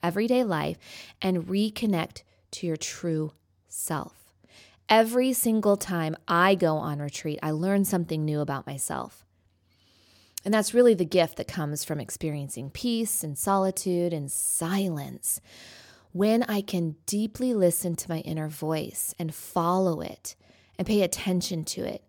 everyday life and reconnect to your true self every single time i go on retreat i learn something new about myself and that's really the gift that comes from experiencing peace and solitude and silence. When I can deeply listen to my inner voice and follow it and pay attention to it